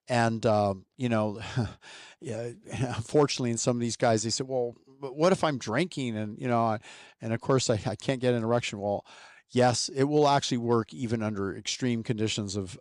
and um, you know yeah, fortunately in some of these guys they said well but what if i'm drinking and you know I, and of course I, I can't get an erection well Yes, it will actually work even under extreme conditions of